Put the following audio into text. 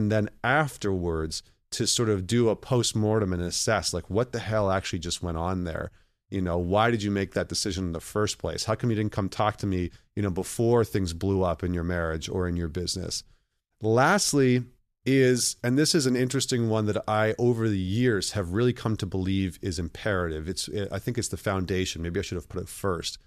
then afterwards to sort of do a post-mortem and assess like what the hell actually just went on there you know why did you make that decision in the first place how come you didn't come talk to me you know before things blew up in your marriage or in your business lastly is and this is an interesting one that i over the years have really come to believe is imperative it's it, i think it's the foundation maybe i should have put it first